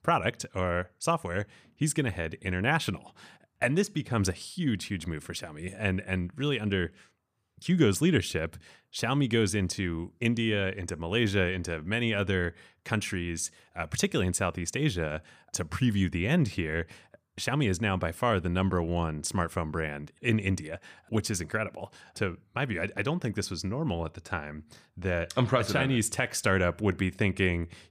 product or software he's going to head international and this becomes a huge huge move for Xiaomi and and really under Hugo's leadership Xiaomi goes into India into Malaysia into many other countries uh, particularly in Southeast Asia to preview the end here Xiaomi is now by far the number one smartphone brand in India, which is incredible to my view. I, I don't think this was normal at the time that a Chinese tech startup would be thinking,